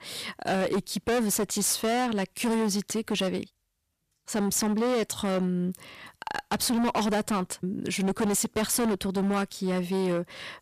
euh, et qui peuvent satisfaire la curiosité que j'avais. Ça me semblait être euh, absolument hors d'atteinte. Je ne connaissais personne autour de moi qui avait